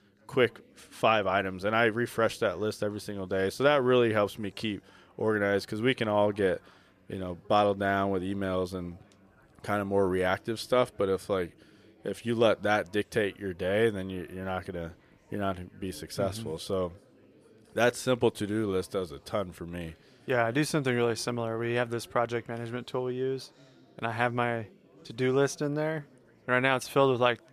quick five items and i refresh that list every single day so that really helps me keep organized because we can all get you know, bottled down with emails and kind of more reactive stuff. But if like if you let that dictate your day, then you, you're not gonna you're not gonna be successful. Mm-hmm. So that simple to do list does a ton for me. Yeah, I do something really similar. We have this project management tool we use, and I have my to do list in there. And right now, it's filled with like